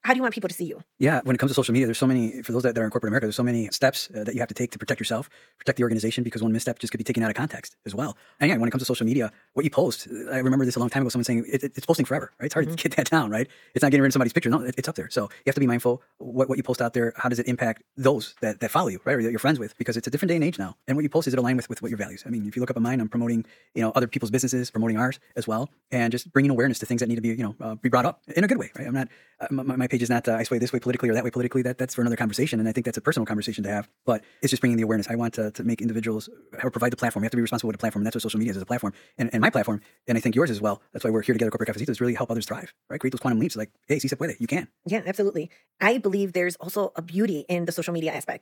How do you want people to see you? Yeah. When it comes to social media, there's so many, for those that, that are in corporate America, there's so many steps uh, that you have to take to protect yourself, protect the organization, because one misstep just could be taken out of context as well. And yeah, when it comes to social media, what you post, I remember this a long time ago someone saying it, it, it's posting forever, right? It's hard mm-hmm. to get that down, right? It's not getting rid of somebody's picture. no it, it's up there. So you have to be mindful what what you post out there, how does it impact those that, that follow you right or that you're friends with because it's a different day and age now. and what you post is it aligned with with what your values. I mean if you look up a mine I'm promoting you know other people's businesses promoting ours, as well and just bringing awareness to things that need to be you know uh, be brought up in a good way right i'm not uh, my, my page is not uh, i sway this way politically or that way politically that, that's for another conversation and i think that's a personal conversation to have but it's just bringing the awareness i want to, to make individuals or provide the platform we have to be responsible with the platform and that's what social media is as a platform and, and my platform and i think yours as well that's why we're here together, Corporate Cafecito, is to really help others thrive, right? Create those quantum leaps like, hey, si se puede, you can. Yeah, absolutely. I believe there's also a beauty in the social media